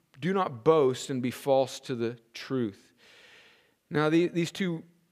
do not boast and be false to the truth now the, these two